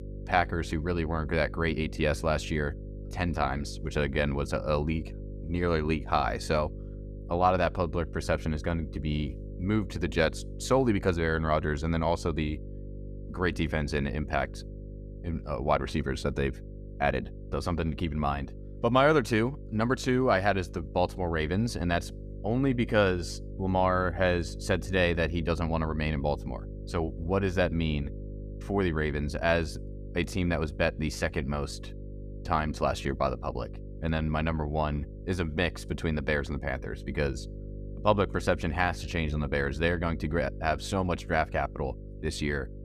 packers who really weren't that great ats last year 10 times which again was a, a leak nearly leak high so a lot of that public perception is going to be Moved to the Jets solely because of Aaron Rodgers and then also the great defense and impact in uh, wide receivers that they've added. Though so something to keep in mind. But my other two, number two I had is the Baltimore Ravens, and that's only because Lamar has said today that he doesn't want to remain in Baltimore. So what does that mean for the Ravens as a team that was bet the second most times last year by the public? And then my number one is a mix between the Bears and the Panthers because public perception has to change on the Bears. They are going to gra- have so much draft capital this year.